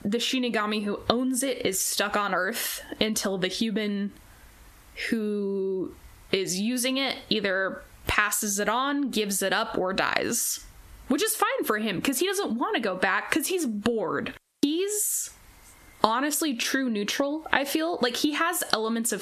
the shinigami who owns it is stuck on earth until the human who is using it either passes it on, gives it up or dies. Which is fine for him because he doesn't want to go back because he's bored. He's honestly true neutral, I feel. Like, he has elements of